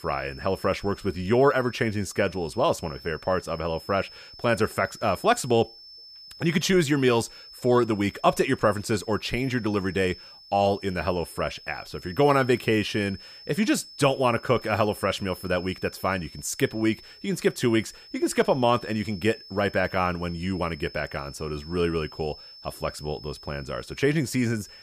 And HelloFresh works with your ever changing schedule as well. It's one of my favorite parts of HelloFresh. Plans are flex- uh, flexible, and you can choose your meals for the week, update your preferences, or change your delivery day. All in the HelloFresh app. So if you're going on vacation, if you just don't want to cook a HelloFresh meal for that week, that's fine. You can skip a week, you can skip two weeks, you can skip a month, and you can get right back on when you want to get back on. So it is really, really cool how flexible those plans are. So changing seasons